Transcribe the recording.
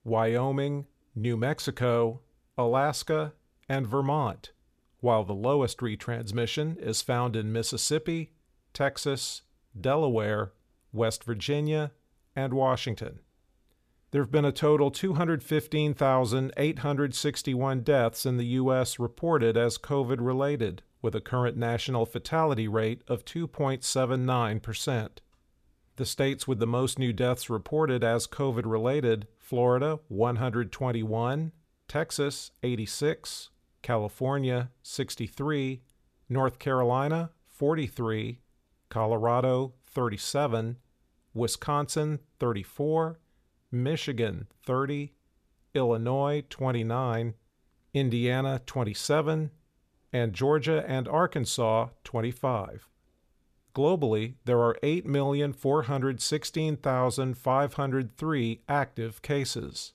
Wyoming, New Mexico, Alaska, and Vermont, while the lowest retransmission is found in Mississippi, Texas, Delaware, West Virginia and Washington. There've been a total 215,861 deaths in the US reported as COVID-related, with a current national fatality rate of 2.79%. The states with the most new deaths reported as COVID-related: Florida 121, Texas 86, California 63, North Carolina 43, Colorado 37, Wisconsin 34, Michigan 30, Illinois 29, Indiana 27, and Georgia and Arkansas 25. Globally, there are 8,416,503 active cases.